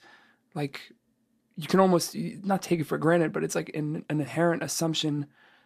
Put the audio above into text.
like, you can almost not take it for granted but it's like an, an inherent assumption